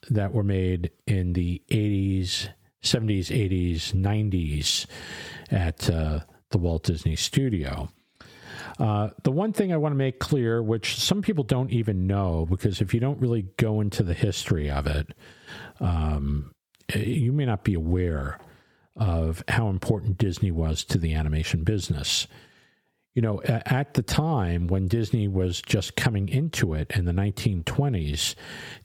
that were made in the 80s, 70s, 80s, 90s at uh, the Walt Disney Studio. Uh, the one thing I want to make clear, which some people don't even know, because if you don't really go into the history of it, um, you may not be aware of how important Disney was to the animation business. You know, at the time when Disney was just coming into it in the 1920s,